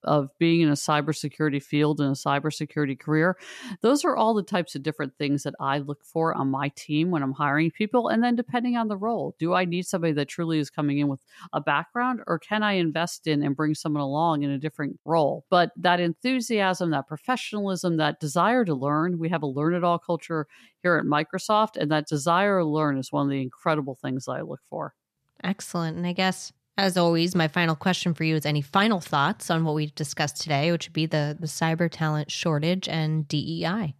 of being in a cybersecurity field and a cybersecurity career. Those are all the types of different things that I look for on my team when I'm hiring people. And then, depending on the role, do I need somebody that truly is coming in with a background or can I invest in and bring someone along in a different role? But that enthusiasm, that professionalism, that desire to learn, we have a learn it all culture here at Microsoft. And that desire to learn is one of the incredible things that I look for. Excellent. And I guess. As always, my final question for you is any final thoughts on what we' discussed today, which would be the the cyber talent shortage and DEI?